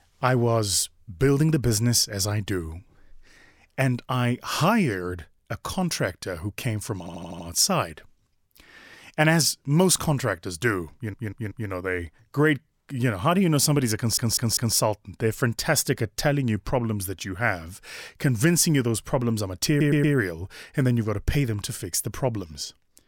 I was building the business as I do, and I hired a contractor who came from outside. And as most contractors do, you know, they great. You know, how do you know somebody's a consultant? They're fantastic at telling you problems that you have, convincing you those problems are material, and then you've got to pay them to fix the problems.